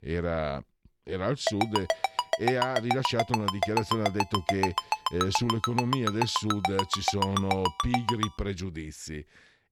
era, era al sud. E, e ha rilasciato una dichiarazione, ha detto che eh, sull'economia del Sud ci sono pigri pregiudizi